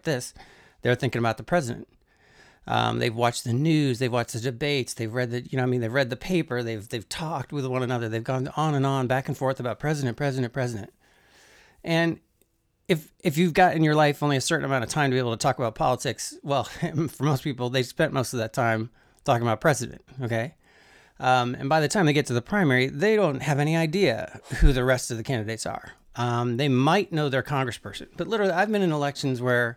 this, they're thinking about the president. Um, they've watched the news, they've watched the debates, they've read the you know, I mean they've read the paper, they've they've talked with one another. They've gone on and on back and forth about president, president, president. And if, if you've got in your life only a certain amount of time to be able to talk about politics, well, for most people, they spent most of that time talking about president, okay? Um, and by the time they get to the primary, they don't have any idea who the rest of the candidates are. Um, they might know their congressperson. But literally, I've been in elections where